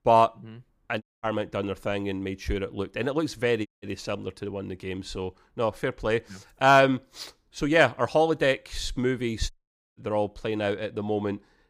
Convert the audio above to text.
But mm. and then Paramount done their thing and made sure it looked, and it looks very, very similar to the one in the game. So no fair play. Yeah. Um, so yeah, our holodex movie story—they're all playing out at the moment.